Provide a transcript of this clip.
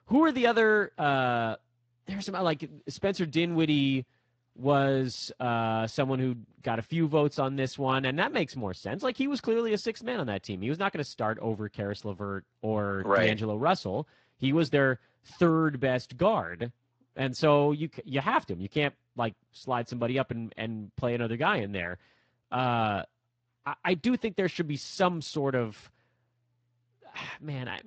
who are the other? Uh, There's some like Spencer Dinwiddie. Was uh, someone who got a few votes on this one, and that makes more sense. Like he was clearly a sixth man on that team. He was not going to start over Karis Levert or right. D'Angelo Russell. He was their third best guard, and so you you have to. You can't like slide somebody up and, and play another guy in there. Uh, I, I do think there should be some sort of man.